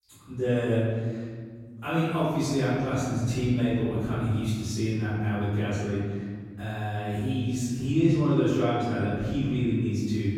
The, I mean, obviously outclassing his teammate, but we're kind of used to seeing that now with Gasly. Uh, he's he is one of those drivers now that he really needs to. He,